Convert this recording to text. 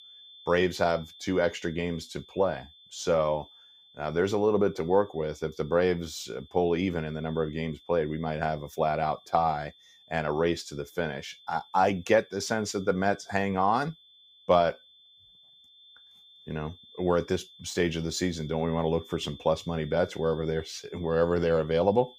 Braves have two extra games to play so uh, there's a little bit to work with if the braves pull even in the number of games played we might have a flat out tie and a race to the finish i, I get the sense that the mets hang on but you know we're at this stage of the season don't we want to look for some plus money bets wherever they're, wherever they're available